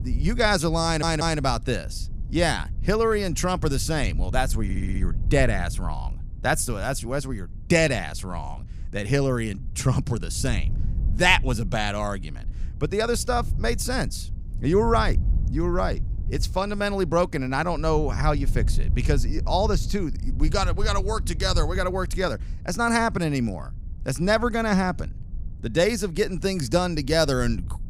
you guys are lying about this. Yeah, Hillary and Trump are the same. Well, that's where you're dead ass wrong. That's, the, that's, that's where you're dead ass wrong that Hillary and Trump were the same. That was a bad argument. But the other stuff made sense. You were right. You were right. It's fundamentally broken and I don't know how you fix it because all this too we got we got to work together. We got to work together. That's not happening anymore. That's never going to happen. The days of getting things done together and